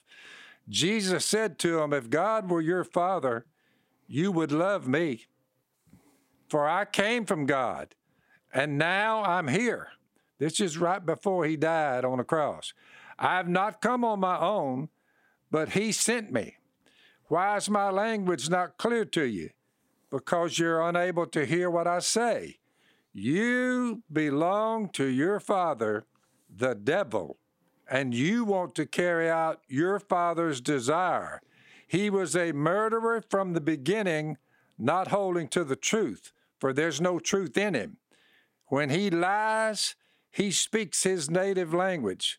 Jesus said to them, If God were your father, you would love me, for I came from God. And now I'm here. This is right before he died on the cross. I have not come on my own, but he sent me. Why is my language not clear to you? Because you're unable to hear what I say. You belong to your father, the devil, and you want to carry out your father's desire. He was a murderer from the beginning, not holding to the truth, for there's no truth in him. When he lies, he speaks his native language,